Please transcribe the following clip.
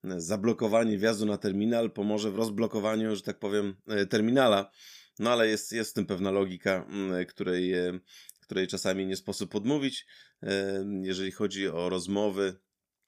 zablokowanie wjazdu na terminal, pomoże w rozblokowaniu, że tak powiem, terminala. No ale jest, jest w tym pewna logika, której, której czasami nie sposób podmówić, jeżeli chodzi o rozmowy.